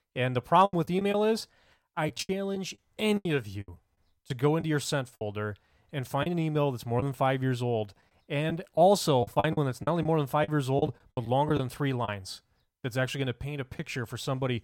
And the problem with email is I challenge any of you to go into your sent folder and find an email that's more than five years old and also find one that's not only more than five years old but longer than three lines that's actually going to paint a picture for somebody